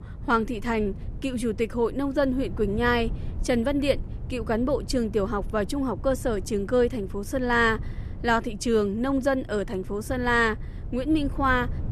Hoàng Thị Thành, cựu chủ tịch hội nông dân huyện Quỳnh Nhai, Trần Văn Điện, cựu cán bộ trường tiểu học và trung học cơ sở trường cơi thành phố Sơn La, Lò Thị Trường, nông dân ở thành phố Sơn La, Nguyễn Minh Khoa,